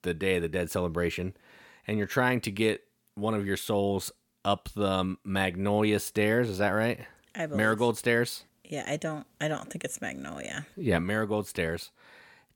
the Day of the Dead celebration. And you're trying to get one of your souls. Up the magnolia stairs—is that right? I believe. marigold stairs. Yeah, I don't. I don't think it's magnolia. Yeah, marigold stairs.